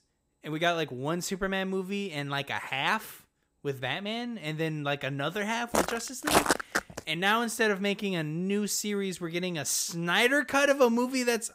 and we got like one Superman movie and like a half with Batman and then like another half with Justice League? And now instead of making a new series, we're getting a Snyder cut of a movie that's